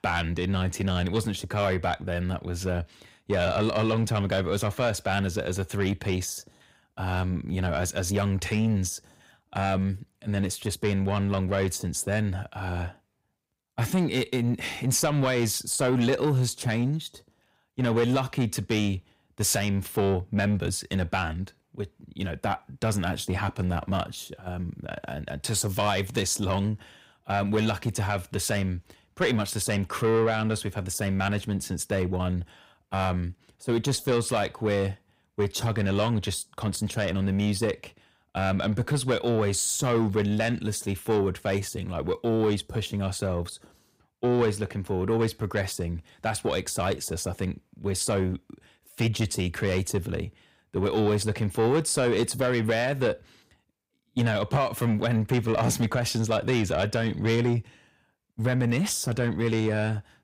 band in 99. it wasn't shikari back then that was uh, yeah a, a long time ago but it was our first band as a, as a three piece um you know as as young teens um and then it's just been one long road since then uh i think it, in in some ways so little has changed you know we're lucky to be the same four members in a band we, you know that doesn't actually happen that much um and, and to survive this long um we're lucky to have the same pretty much the same crew around us we've had the same management since day 1 um so it just feels like we're we're chugging along just concentrating on the music um and because we're always so relentlessly forward facing like we're always pushing ourselves always looking forward always progressing that's what excites us i think we're so fidgety creatively that we're always looking forward so it's very rare that you know apart from when people ask me questions like these i don't really reminisce i don't really uh,